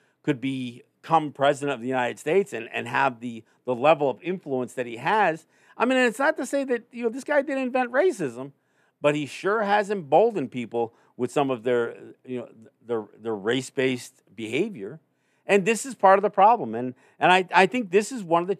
could become president of the United States and, and have the, the level of influence that he has. I mean and it's not to say that, you know, this guy didn't invent racism, but he sure has emboldened people with some of their, you know, their, their race based behavior. And this is part of the problem. And, and I, I think this is one of the